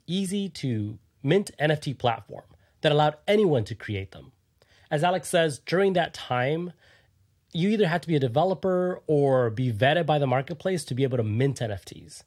easy to mint NFT platform that allowed anyone to create them. As Alex says, during that time, you either had to be a developer or be vetted by the marketplace to be able to mint NFTs.